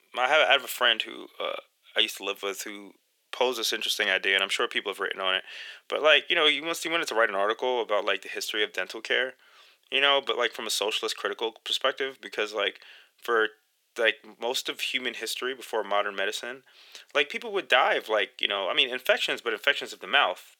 i have, I have a friend who uh, i used to live with who posed this interesting idea and i'm sure people have written on it but like you know you, once, you wanted to write an article about like the history of dental care you know but like from a socialist critical perspective because like for like most of human history before modern medicine like people would die of, like you know, I mean, infections, but infections of the mouth,